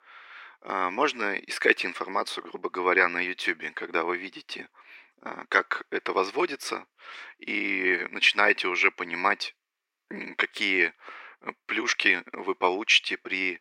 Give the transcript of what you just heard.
Можно искать информацию, грубо говоря, на YouTube, когда вы видите, как это возводится, и начинаете уже понимать, какие плюшки вы получите при